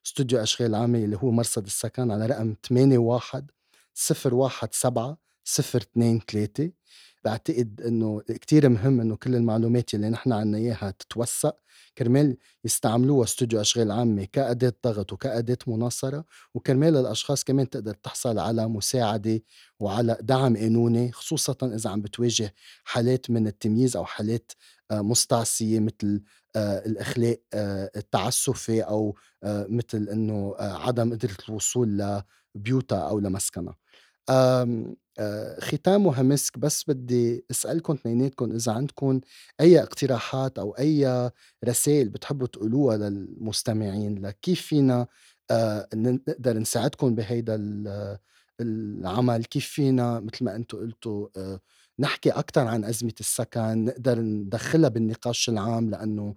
استوديو اشغال عامه اللي هو مرصد السكن على رقم 81 017 023 أعتقد انه كتير مهم انه كل المعلومات اللي نحن عنا اياها تتوثق كرمال يستعملوها استوديو اشغال عامه كاداه ضغط وكاداه مناصره وكرمال الاشخاص كمان تقدر تحصل على مساعده وعلى دعم قانوني خصوصا اذا عم بتواجه حالات من التمييز او حالات مستعصيه مثل الاخلاق التعسفي او مثل انه عدم قدره الوصول لبيوتها او لمسكنها آه ختامها همسك بس بدي اسالكم اثنيناتكم اذا عندكم اي اقتراحات او اي رسائل بتحبوا تقولوها للمستمعين لكيف فينا آه نقدر نساعدكم بهيدا العمل كيف فينا مثل ما انتم قلتوا آه نحكي اكثر عن ازمه السكن نقدر ندخلها بالنقاش العام لانه